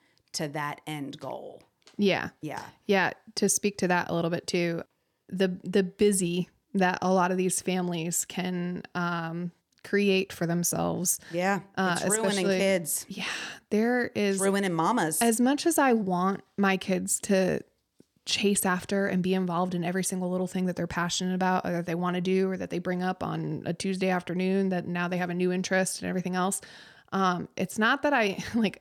to that end goal yeah yeah yeah to speak to that a little bit too the the busy that a lot of these families can um, create for themselves. Yeah. It's uh, especially, ruining kids. Yeah. There is it's ruining mamas. As much as I want my kids to chase after and be involved in every single little thing that they're passionate about or that they want to do or that they bring up on a Tuesday afternoon, that now they have a new interest and everything else, um, it's not that I like,